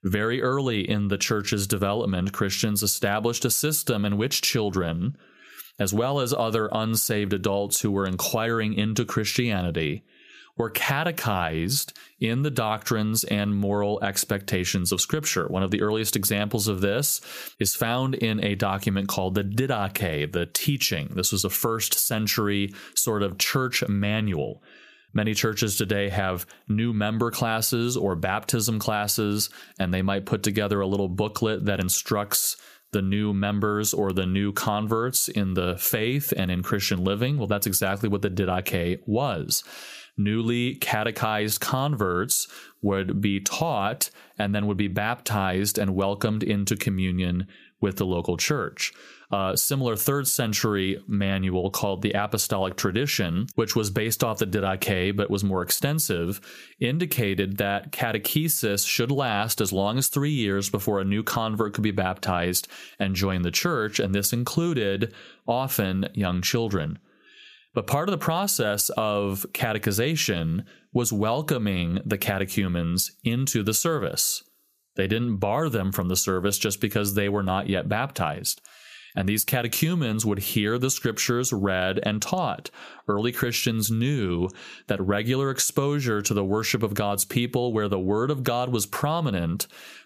Very early in the church's development, Christians established a system in which children, as well as other unsaved adults who were inquiring into Christianity, were catechized in the doctrines and moral expectations of Scripture. One of the earliest examples of this is found in a document called the Didache, the teaching. This was a first century sort of church manual. Many churches today have new member classes or baptism classes, and they might put together a little booklet that instructs the new members or the new converts in the faith and in Christian living. Well, that's exactly what the Didache was. Newly catechized converts would be taught and then would be baptized and welcomed into communion with the local church. A similar third century manual called the Apostolic Tradition, which was based off the Didache but was more extensive, indicated that catechesis should last as long as three years before a new convert could be baptized and join the church, and this included often young children. But part of the process of catechization was welcoming the catechumens into the service, they didn't bar them from the service just because they were not yet baptized. And these catechumens would hear the scriptures read and taught. Early Christians knew that regular exposure to the worship of God's people, where the word of God was prominent,